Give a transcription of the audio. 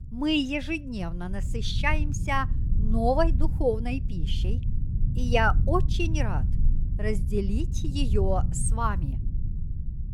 Мы ежедневно насыщаемся новой духовной пищей, и я очень рад разделить ее с вами.